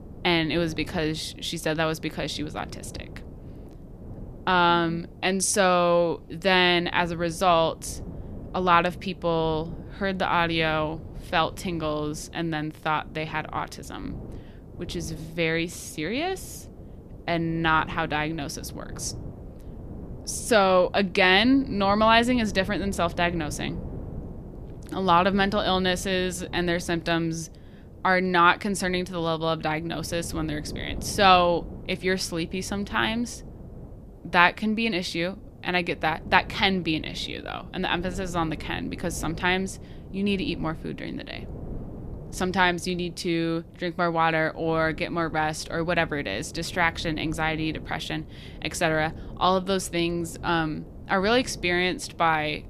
and it was because she said that was because she was autistic um, and so then as a result a lot of people heard the audio felt tingles and then thought they had autism which is very serious and not how diagnosis works so, again, normalizing is different than self diagnosing. A lot of mental illnesses and their symptoms are not concerning to the level of diagnosis when they're experienced. So, if you're sleepy sometimes, that can be an issue. And I get that. That can be an issue, though. And the emphasis is on the can, because sometimes you need to eat more food during the day sometimes you need to drink more water or get more rest or whatever it is distraction anxiety depression etc all of those things um, are really experienced by